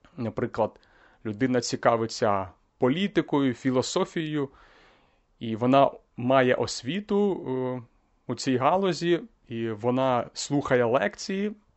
наприклад, людина цікавиться політикою, філософією, і вона має освіту у цій галузі, і вона слухає лекції,